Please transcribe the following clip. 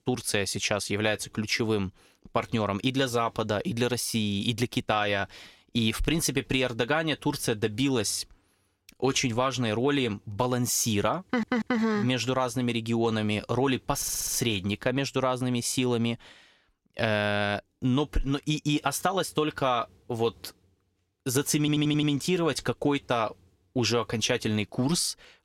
Турция сейчас является ключевым партнером и для Запада, и для России, и для Китая. И в принципе при Эрдогане Турция добилась очень важной роли балансира uh-huh. между разными регионами, роли посредника между разными силами. Но, но и, и осталось только вот зацементировать какой-то уже окончательный курс,